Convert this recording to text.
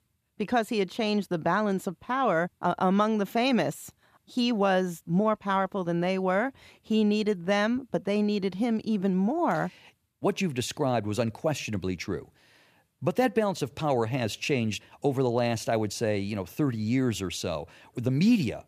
Because he had changed the balance of power uh, among the famous he was more powerful than they were he needed them but they needed him even more. what you've described was unquestionably true but that balance of power has changed over the last i would say you know thirty years or so the media